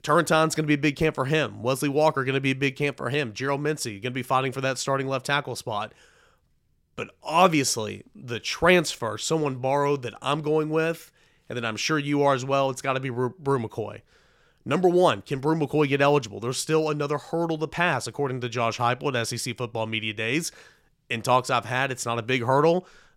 Turanton's going to be a big camp for him. Wesley Walker going to be a big camp for him. Gerald Mincy going to be fighting for that starting left tackle spot. But obviously, the transfer, someone borrowed that I'm going with, and that I'm sure you are as well, it's got to be R- Bru McCoy. Number one, can Bru McCoy get eligible? There's still another hurdle to pass, according to Josh Heupel at SEC Football Media Days. In talks I've had, it's not a big hurdle.